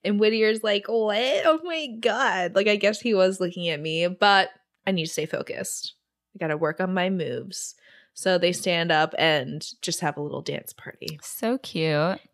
And Whittier's like, what? Oh my God. Like, I guess he was looking at me, but I need to stay focused. I got to work on my moves. So they stand up and just have a little dance party. So cute.